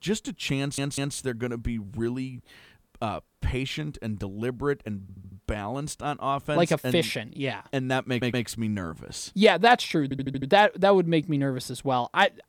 just a chance they're going to be really. Uh, patient and deliberate and balanced on offense like efficient yeah and that makes me nervous yeah that's true that that would make me nervous as well i